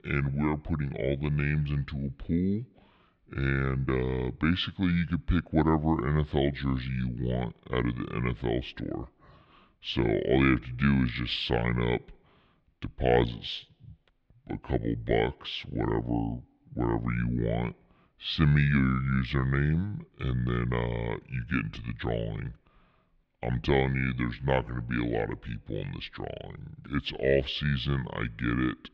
and we're putting all the names into a pool. And uh, basically, you could pick whatever NFL jersey you want out of the NFL store. So all you have to do is just sign up, deposits a couple bucks, whatever, whatever you want. Send me your username, and then uh, you get into the drawing. I'm telling you, there's not going to be a lot of people in this drawing. It's off season. I get it.